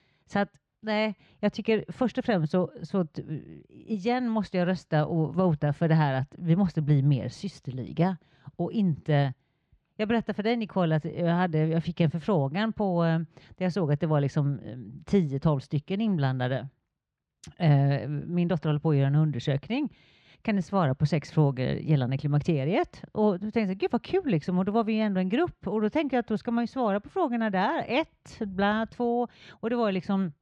Så att, nej, jag tycker först och främst så, så att igen måste jag rösta och vota för det här att vi måste bli mer systerliga. Och inte... Jag berättade för dig, Nicole, att jag, hade, jag fick en förfrågan det jag såg att det var liksom tiotal stycken inblandade. Min dotter håller på att göra en undersökning. Kan ni svara på sex frågor gällande klimakteriet? Och då tänkte jag, gud vad kul, liksom. och då var vi ändå en grupp. och Då tänker jag att då ska man ju svara på frågorna där. Ett, bla, två. Och det var liksom,